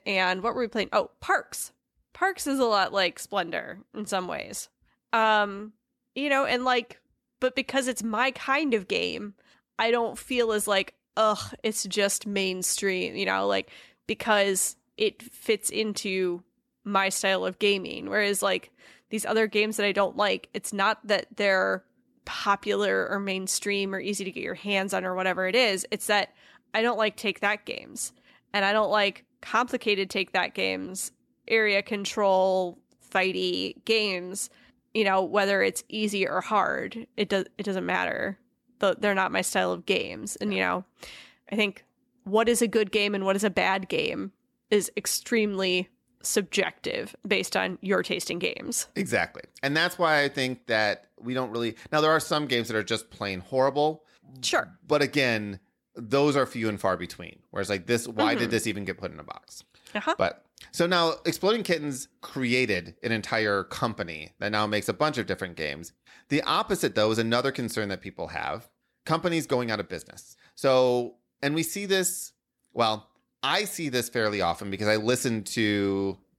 and what were we playing oh parks parks is a lot like splendor in some ways um you know and like but because it's my kind of game i don't feel as like ugh it's just mainstream you know like because it fits into my style of gaming whereas like these other games that i don't like it's not that they're popular or mainstream or easy to get your hands on or whatever it is it's that i don't like take that games and i don't like complicated take that games area control fighty games you know whether it's easy or hard it does it doesn't matter but they're not my style of games and you know i think what is a good game and what is a bad game is extremely subjective based on your tasting games. Exactly, and that's why I think that we don't really now. There are some games that are just plain horrible. Sure, but again, those are few and far between. Whereas, like this, mm-hmm. why did this even get put in a box? Uh-huh. But so now, exploding kittens created an entire company that now makes a bunch of different games. The opposite, though, is another concern that people have: companies going out of business. So, and we see this well. I see this fairly often because I listen to